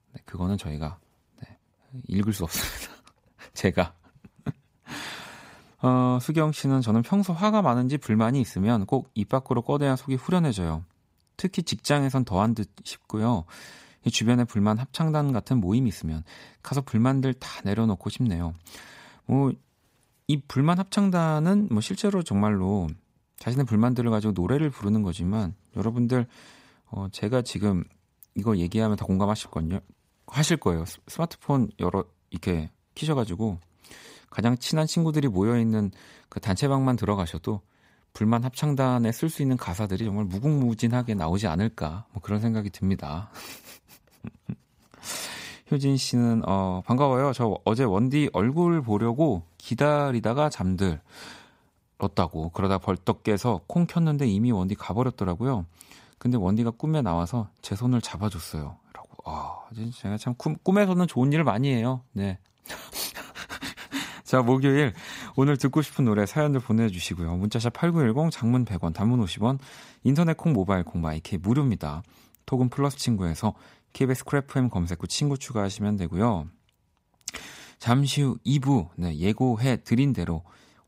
네, 그거는 저희가 네, 읽을 수 없습니다 제가 어, 수경 씨는 저는 평소 화가 많은지 불만이 있으면 꼭입 밖으로 꺼내야 속이 후련해져요. 특히 직장에선 더한 듯 싶고요. 이 주변에 불만 합창단 같은 모임이 있으면 가서 불만들 다 내려놓고 싶네요. 뭐, 이 불만 합창단은 뭐 실제로 정말로 자신의 불만들을 가지고 노래를 부르는 거지만 여러분들, 어, 제가 지금 이거 얘기하면 다 공감하실 건, 하실 거예요. 스마트폰 여러, 이렇게 키셔가지고. 가장 친한 친구들이 모여 있는 그 단체방만 들어가셔도 불만 합창단에 쓸수 있는 가사들이 정말 무궁무진하게 나오지 않을까? 뭐 그런 생각이 듭니다. 효진 씨는 어, 반가워요. 저 어제 원디 얼굴 보려고 기다리다가 잠들었다고. 그러다 벌떡 깨서 콩 켰는데 이미 원디 가 버렸더라고요. 근데 원디가 꿈에 나와서 제 손을 잡아줬어요라고. 아, 어, 제가 참꿈 꿈에서는 좋은 일을 많이 해요. 네. 자, 목요일, 오늘 듣고 싶은 노래 사연을 보내주시고요. 문자샵 8910, 장문 100원, 단문 50원, 인터넷 콩, 모바일 콩, 마이키, 무료입니다. 토금 플러스 친구에서 KBS 크래프엠 검색 후 친구 추가하시면 되고요. 잠시 후 2부, 네, 예고해 드린대로